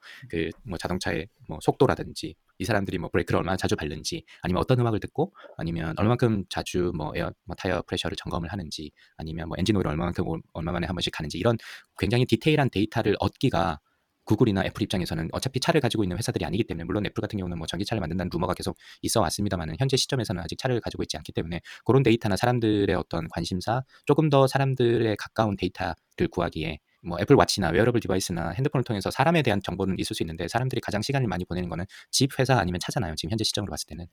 음. 그뭐 자동차의 뭐 속도라든지 이 사람들이 뭐 브레이크를 얼마나 자주 밟는지 아니면 어떤 음악을 듣고 아니면 음. 얼마만큼 자주 뭐 에어 뭐 타이어 프레셔를 점검을 하는지 아니면 뭐 엔진 오일을 얼마만큼 얼마 만에 한 번씩 가는지 이런 굉장히 디테일한 데이터를 얻기가 구글이나 애플 입장에서는 어차피 차를 가지고 있는 회사들이 아니기 때문에 물론 애플 같은 경우는 뭐 전기차를 만든다는 루머가 계속 있어왔습니다만은 현재 시점에서는 아직 차를 가지고 있지 않기 때문에 그런 데이터나 사람들의 어떤 관심사 조금 더 사람들의 가까운 데이터를 구하기에. 뭐, 애플 워치나 웨어러블 디바이스나 핸드폰을 통해서 사람에 대한 정보는 있을 수 있는데, 사람들이 가장 시간을 많이 보내는 거는 집회사 아니면 차잖아요. 지금 현재 시점으로 봤을 때는.